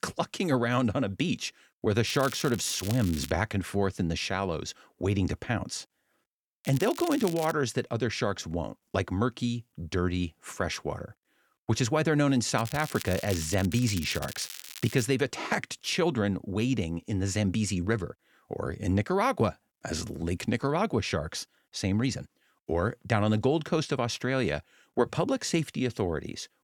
clucking around on a beach where the shark sort of swims back and forth in the shallows, waiting to pounce. And they'll go into waters that other sharks won't, like murky, dirty freshwater. Which is why they're known in South Africa as Zambezi sharks, because they've attacked children wading in the Zambezi River, or in Nicaragua as Lake Nicaragua sharks, same reason. Or down on the Gold Coast of Australia, where public safety authorities